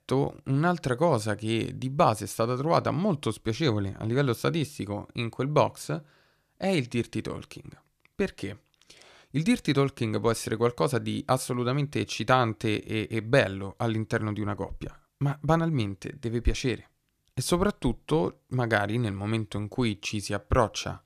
un'altra cosa che di base è stata trovata molto spiacevole a livello statistico in quel box è il dirty talking. Perché? Il dirty talking può essere qualcosa di assolutamente eccitante e, e bello all'interno di una coppia, ma banalmente deve piacere. E soprattutto, magari nel momento in cui ci si approccia